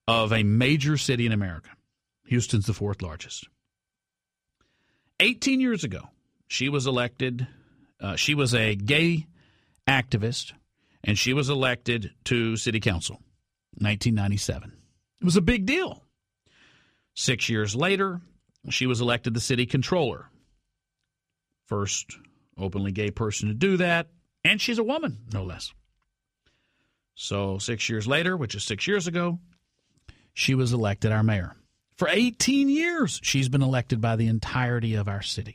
of a major city in america houston's the fourth largest. eighteen years ago, she was elected, uh, she was a gay activist, and she was elected to city council. 1997. it was a big deal. six years later, she was elected the city controller. first openly gay person to do that, and she's a woman, no less. so six years later, which is six years ago, she was elected our mayor for 18 years she's been elected by the entirety of our city